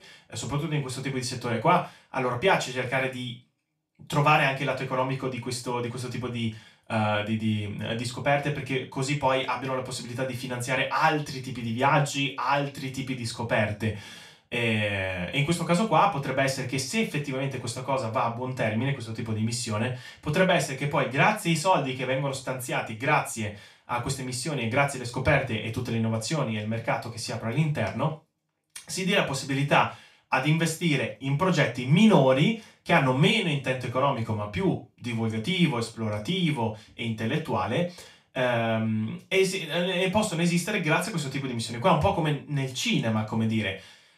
soprattutto in questo tipo di settore qua, allora piace cercare di trovare anche il lato economico di questo, di questo tipo di, uh, di, di, di scoperte, perché così poi abbiano la possibilità di finanziare altri tipi di viaggi, altri tipi di scoperte. E in questo caso qua potrebbe essere che se effettivamente questa cosa va a buon termine, questo tipo di missione, potrebbe essere che poi grazie ai soldi che vengono stanziati grazie a queste missioni e grazie alle scoperte e tutte le innovazioni e il mercato che si apre all'interno, si dia la possibilità ad investire in progetti minori che hanno meno intento economico ma più divulgativo, esplorativo e intellettuale ehm, e-, e possono esistere grazie a questo tipo di missioni. Qua è un po' come nel cinema, come dire...